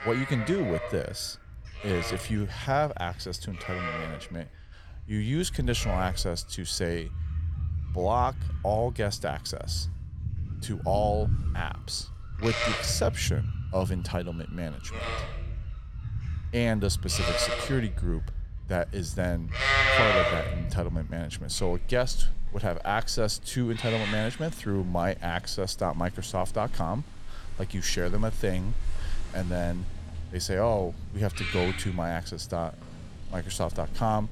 what you can do with this is if you have access to entitlement management, you use conditional access to say, block all guest access to all apps. With the exception of entitlement management and a specific security group that is then part of that entitlement management. So, a guest would have access to entitlement management through myaccess.microsoft.com. Like you share them a thing, and then they say, Oh, we have to go to myaccess.microsoft.com.